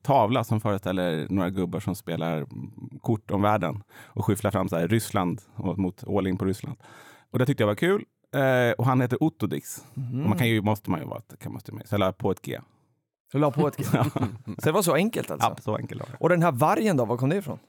tavla som föreställer några gubbar som spelar kort om världen och skyfflar fram så här, Ryssland mot All på Ryssland. Och Det tyckte jag var kul. Eh, och han heter Ottodicks. Mm. Man kan ju, måste man ju vara G. På ett g- så det var så enkelt? Alltså. Ja, så enkelt det. Och den här vargen då, var kom det ifrån?